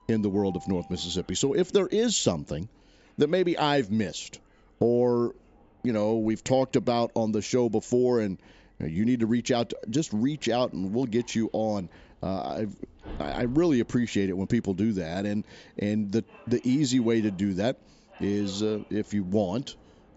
in the world of North Mississippi. So if there is something that maybe I've missed or you know we've talked about on the show before and you need to reach out, to, just reach out and we'll get you on. Uh, I've, I really appreciate it when people do that and and the the easy way to do that, is, uh, if you want,